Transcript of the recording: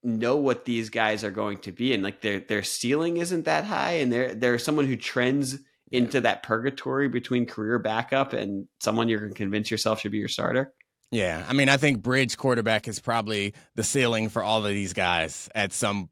know what these guys are going to be, and like their, their ceiling isn't that high, and they're, they're someone who trends. Into that purgatory between career backup and someone you're gonna convince yourself should be your starter? Yeah. I mean, I think bridge quarterback is probably the ceiling for all of these guys at some